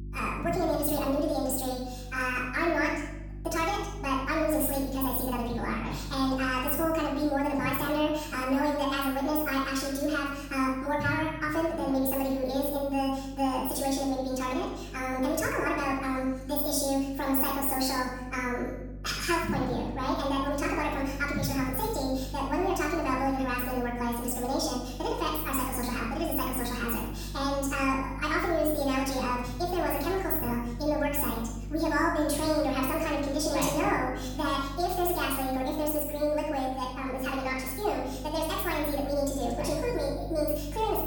uh, working in the industry, I'm new to the industry, uh, I'm not the target. But I'm losing sleep because I see that other people are right, and uh, this whole kind of be more than a bystander, uh, knowing that as a witness, I actually do have uh, more power often mm-hmm. than maybe somebody who is in the the situation of maybe being targeted um, and we talk a lot about um, this issue from a psychosocial um Health point of view, right? And that when we talk about it from occupational health and safety, that when we are talking about bullying and harassment in the workplace and discrimination, that it affects our psychosocial health, that it is a psychosocial hazard. And uh, I often use the analogy of if there was a chemical spill in the work site. We have all been trained, or have some kind of conditioning, right. to know that if there's a gas leak, or if there's this green liquid that um, is having a noxious fume, that there's X, Y, and Z that we need to do, which right. include me means clearing the s-